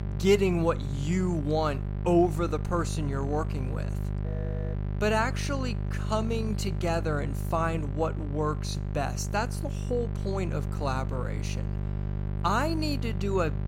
getting what you want over the person you're working with. But actually, coming together and find what works best. That's the whole point of collaboration. I need to do a